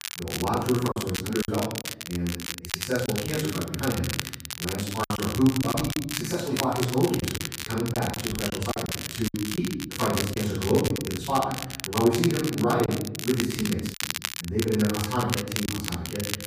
With a lot of Tour de France wins under his belt and a successful cancer fight behind him, Lance Armstrong, who, while he successfully fought his own cancer, is coming back to professional cycling to keep the fight against cancer globally in the spotlight. And while we've seen him riding with his teammates, and they've been in their Astana kit, Team Astana kit.